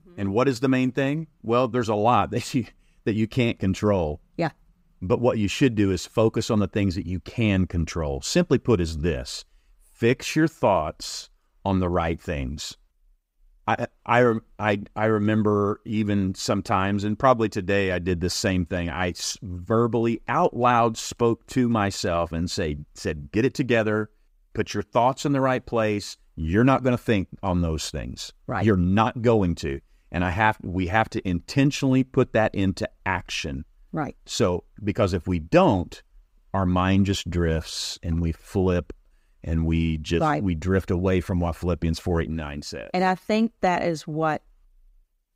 And what is the main thing? Well, there's a lot that you, that you can't control. yeah, but what you should do is focus on the things that you can control. Simply put is this, fix your thoughts on the right things. I, I I I remember even sometimes and probably today I did the same thing. I verbally out loud spoke to myself and say said, get it together, put your thoughts in the right place. You're not gonna think on those things. Right. You're not going to. And I have we have to intentionally put that into action. Right. So because if we don't, our mind just drifts and we flip and we just right. we drift away from what Philippians 4, 8, and 9 says. And I think that is what